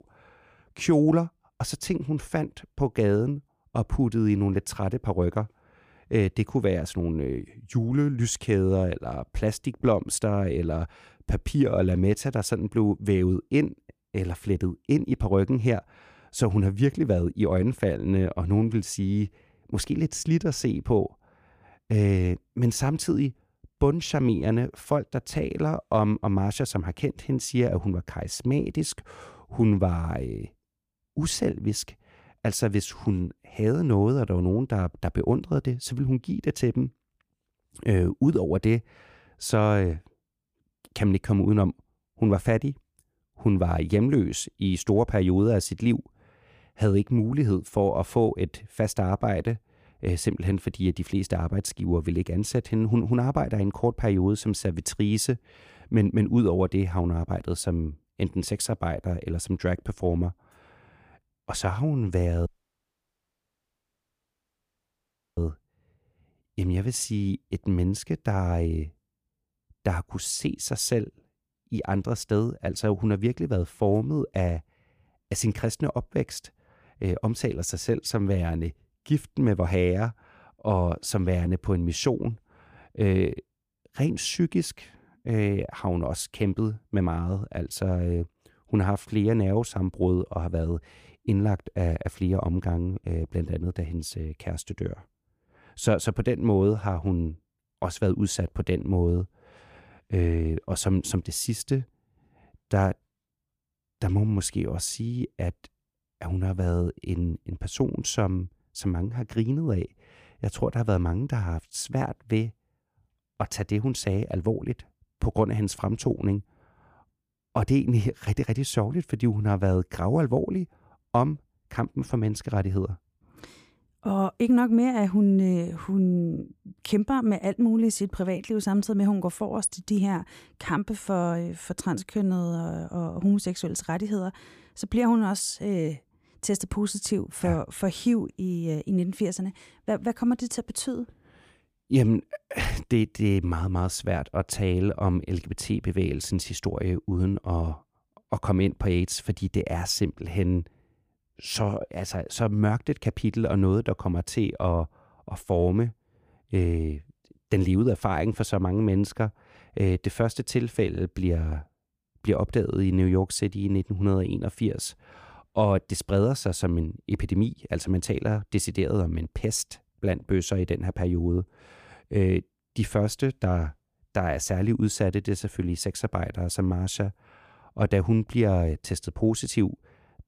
kjoler, og så ting, hun fandt på gaden og puttede i nogle lidt trætte parrykker. Det kunne være sådan nogle julelyskæder, eller plastikblomster, eller papir og lametta, der sådan blev vævet ind, eller flettet ind i parrykken her. Så hun har virkelig været i øjenfaldende og nogen vil sige, måske lidt slidt at se på. Men samtidig, bundcharmerende folk, der taler om, og som har kendt hende, siger, at hun var karismatisk, hun var Uselvisk, altså hvis hun havde noget, og der var nogen, der, der beundrede det, så ville hun give det til dem. Øh, udover det, så øh, kan man ikke komme om, Hun var fattig, hun var hjemløs i store perioder af sit liv, havde ikke mulighed for at få et fast arbejde, øh, simpelthen fordi at de fleste arbejdsgiver ville ikke ansætte hende. Hun, hun arbejder i en kort periode som servitrice, men, men udover det har hun arbejdet som enten sexarbejder eller som drag performer og så har hun været, jamen jeg vil sige et menneske der der har kunne se sig selv i andre steder altså hun har virkelig været formet af af sin kristne opvækst øh, omtaler sig selv som værende giften med vor herre og som værende på en mission øh, rent psykisk øh, har hun også kæmpet med meget altså øh, hun har haft flere nervesambrud og har været indlagt af, af flere omgange, øh, blandt andet da hendes øh, kæreste dør. Så, så på den måde har hun også været udsat på den måde. Øh, og som, som det sidste, der, der må man måske også sige, at, at hun har været en, en person, som, som mange har grinet af. Jeg tror, der har været mange, der har haft svært ved at tage det, hun sagde, alvorligt, på grund af hendes fremtoning. Og det er egentlig rigtig, rigtig, rigtig sørgeligt, fordi hun har været grave alvorlig om kampen for menneskerettigheder. Og ikke nok mere, at hun, øh, hun kæmper med alt muligt i sit privatliv samtidig med, at hun går forrest i de her kampe for, øh, for transkønnede og, og homoseksuelle rettigheder, så bliver hun også øh, testet positiv for, ja. for HIV i, øh, i 1980'erne. Hvad, hvad kommer det til at betyde? Jamen, det, det er meget, meget svært at tale om LGBT-bevægelsens historie uden at, at komme ind på AIDS, fordi det er simpelthen så altså så mørkt et kapitel og noget, der kommer til at, at forme øh, den levede erfaring for så mange mennesker. Øh, det første tilfælde bliver bliver opdaget i New York City i 1981, og det spreder sig som en epidemi. Altså man taler decideret om en pest blandt bøsser i den her periode. Øh, de første, der, der er særlig udsatte, det er selvfølgelig sexarbejdere som Marsha, og da hun bliver testet positiv